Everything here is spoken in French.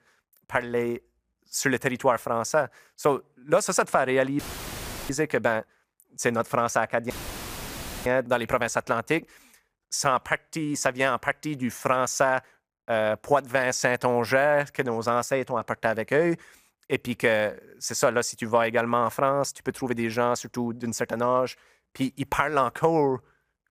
parlées sur le territoire français. Donc, so, là, ça, ça te faire réaliser que c'est ben, notre français acadien dans les provinces atlantiques. En partie, ça vient en partie du français euh, poitevin saint onger que nos ancêtres ont apporté avec eux. Et puis que c'est ça, là, si tu vas également en France, tu peux trouver des gens, surtout d'un certain âge puis ils parlent encore